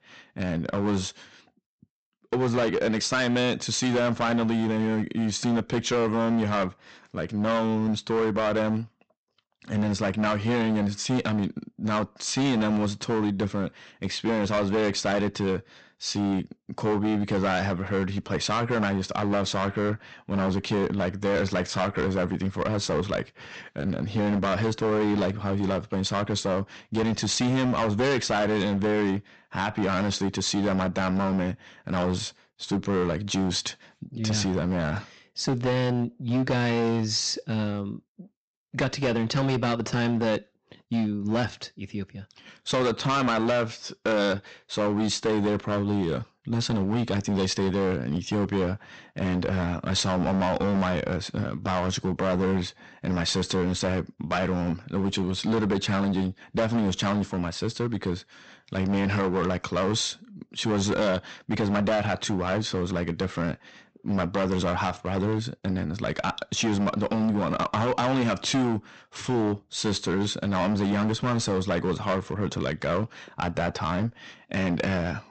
And I was it was like an excitement to see them finally, you know, you've seen a picture of them, you have like known story about them and then it's like now hearing and seeing, I mean, now seeing them was a totally different experience. I was very excited to, see Kobe because I have heard he plays soccer and I just I love soccer when I was a kid. Like there is like soccer is everything for us. So it's like and then hearing about his story, like how he loved playing soccer. So getting to see him, I was very excited and very happy honestly to see them at that moment. And I was super like juiced yeah. to see them. Yeah. So then you guys um got together and tell me about the time that you left Ethiopia. So the time I left, uh, so we stayed there probably uh, less than a week. I think they stayed there in Ethiopia, and uh, I saw all my, all my uh, biological brothers and my sister and said bye to them, which was a little bit challenging. Definitely was challenging for my sister because, like me and her were like close. She was uh, because my dad had two wives, so it was like a different. My brothers are half brothers, and then it's like I, she was my, the only one. I, I only have two full sisters, and now I'm the youngest one. So it was like it was hard for her to let go at that time. And uh,